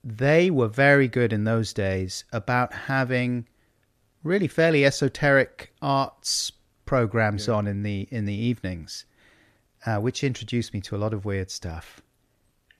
they were very good in those days about having really fairly esoteric arts programs yeah. on in the in the evenings, uh, which introduced me to a lot of weird stuff.